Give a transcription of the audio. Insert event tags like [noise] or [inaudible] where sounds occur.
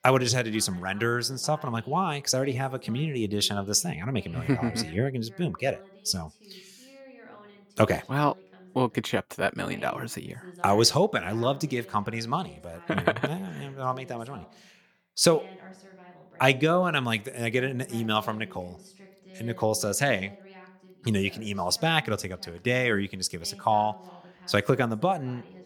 I would have just had to do some renders and stuff. And I'm like, why? Because I already have a community edition of this thing. I don't make a million dollars a year. I can just boom get it. So okay, well we'll get you up to that million dollars a year. I was hoping. I love to give companies money, but you know, [laughs] eh, I don't make that much money. So. I go and I'm like, and I get an email from Nicole and Nicole says, Hey, you know, you can email us back. It'll take up to a day, or you can just give us a call. So I click on the button